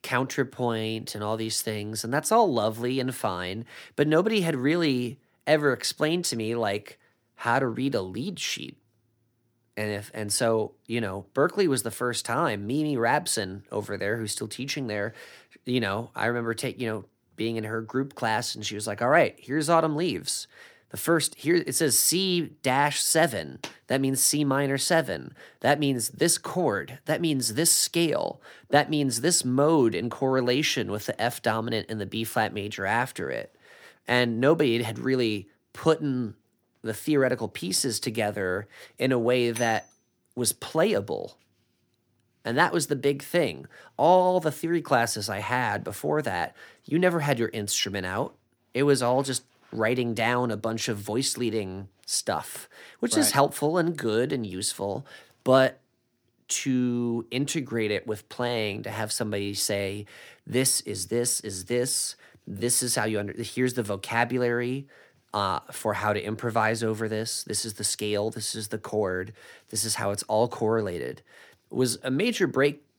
counterpoint and all these things, and that's all lovely and fine. But nobody had really ever explained to me like how to read a lead sheet, and if and so you know Berkeley was the first time Mimi Rabson over there, who's still teaching there. You know, I remember taking you know being in her group class, and she was like, "All right, here's autumn leaves." The first here it says C dash seven. That means C minor seven. That means this chord. That means this scale. That means this mode in correlation with the F dominant and the B flat major after it. And nobody had really put in the theoretical pieces together in a way that was playable. And that was the big thing. All the theory classes I had before that, you never had your instrument out. It was all just. Writing down a bunch of voice leading stuff, which right. is helpful and good and useful, but to integrate it with playing, to have somebody say, "This is this is this. This is how you under here's the vocabulary uh, for how to improvise over this. This is the scale. This is the chord. This is how it's all correlated." Was a major break